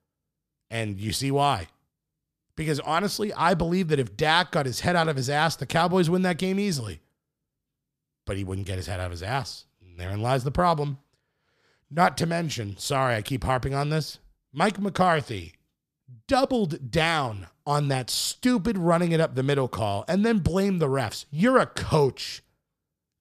And you see why. Because honestly, I believe that if Dak got his head out of his ass, the Cowboys win that game easily. But he wouldn't get his head out of his ass. And therein lies the problem. Not to mention, sorry, I keep harping on this. Mike McCarthy doubled down on that stupid running it up the middle call and then blamed the refs. You're a coach.